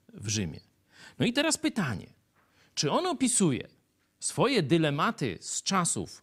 w Rzymie. No i teraz pytanie. Czy on opisuje swoje dylematy z czasów